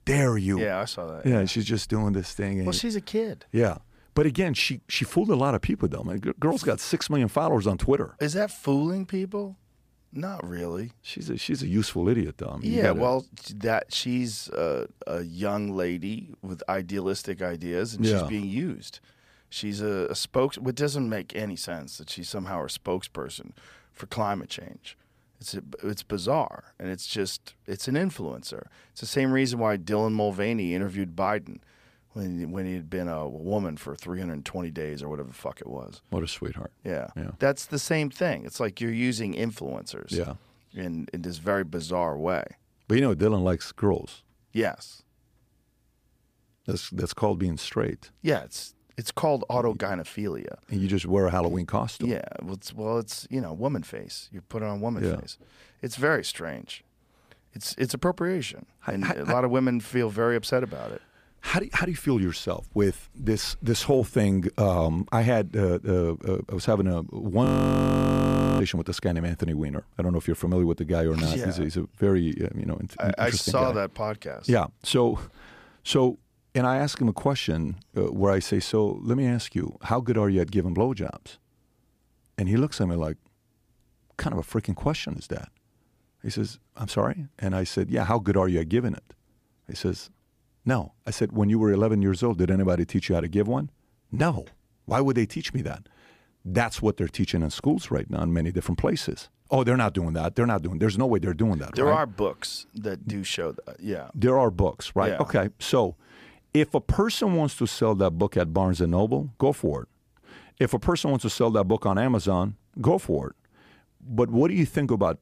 dare you? Yeah, I saw that. Yeah, yeah. she's just doing this thing. And, well, she's a kid. Yeah. But again, she, she fooled a lot of people, though. Like, g- girl's got six million followers on Twitter. Is that fooling people? Not really. She's a, she's a useful idiot, though. Yeah, well, that she's a, a young lady with idealistic ideas and yeah. she's being used. She's a, a spokesperson. It doesn't make any sense that she's somehow a spokesperson for climate change. It's, a, it's bizarre and it's just, it's an influencer. It's the same reason why Dylan Mulvaney interviewed Biden. When he had been a woman for three hundred and twenty days or whatever the fuck it was. What a sweetheart. Yeah. yeah. That's the same thing. It's like you're using influencers. Yeah. In in this very bizarre way. But you know, Dylan likes girls. Yes. That's that's called being straight. Yeah, it's it's called autogynophilia. And you just wear a Halloween costume. Yeah. Well it's, well, it's you know, woman face. You put it on woman yeah. face. It's very strange. It's it's appropriation. And a lot of women feel very upset about it. How do you, how do you feel yourself with this this whole thing? Um, I had uh, uh, uh, I was having a wonderful conversation with this guy named Anthony Weiner. I don't know if you're familiar with the guy or not. Yeah. He's, a, he's a very uh, you know in- I, interesting I saw guy. that podcast. Yeah. So so and I ask him a question uh, where I say, "So let me ask you, how good are you at giving blowjobs?" And he looks at me like, what "Kind of a freaking question is that?" He says, "I'm sorry." And I said, "Yeah, how good are you at giving it?" He says. No I said, when you were eleven years old, did anybody teach you how to give one? No, why would they teach me that that 's what they 're teaching in schools right now in many different places oh they 're not doing that they 're not doing there 's no way they're doing that There right? are books that do show that yeah there are books right yeah. okay, so if a person wants to sell that book at Barnes and Noble, go for it. If a person wants to sell that book on Amazon, go for it. But what do you think about